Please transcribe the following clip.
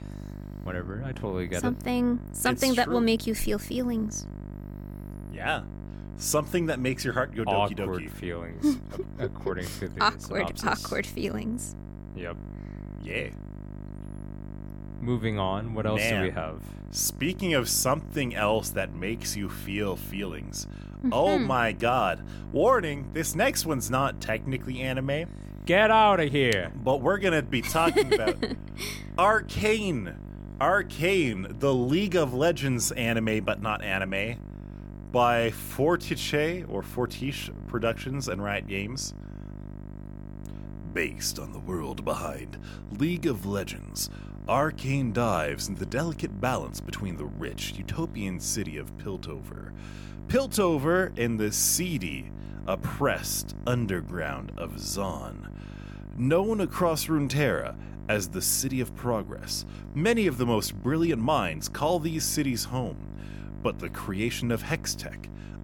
Whatever, I totally get something, it. Something something that true. will make you feel feelings. Yeah. Something that makes your heart go doki-doki. Awkward dokey. feelings. according to the awkward, awkward feelings. Yep. Yeah. Moving on, what else Man, do we have? Speaking of something else that makes you feel feelings. Mm-hmm. Oh my god. Warning, this next one's not technically anime. Get out of here. But we're gonna be talking about arcane. Arcane, the League of Legends anime, but not anime, by Fortiche, or Fortiche Productions and Riot Games. Based on the world behind League of Legends, Arcane dives in the delicate balance between the rich, utopian city of Piltover. Piltover and the seedy, oppressed underground of Zaun. Known across Runeterra, as the city of progress, many of the most brilliant minds call these cities home. But the creation of HexTech,